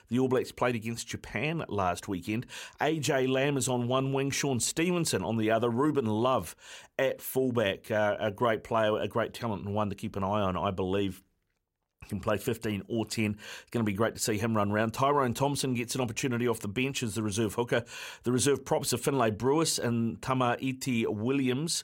the All Blacks played against Japan last weekend. AJ Lamb is on one wing, Sean Stevenson on the other, Ruben Love at fullback, Uh, a great player, a great talent, and one to keep an eye on, I believe can play 15 or 10 it's going to be great to see him run around Tyrone Thompson gets an opportunity off the bench as the reserve hooker the reserve props are Finlay Brewis and Tamaiti Williams